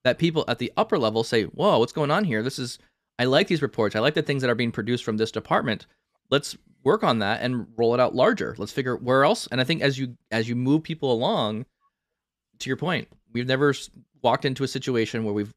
that people at the upper level say, Whoa, what's going on here? This is I like these reports. I like the things that are being produced from this department. Let's work on that and roll it out larger. Let's figure where else. And I think as you as you move people along. To your point, we've never walked into a situation where we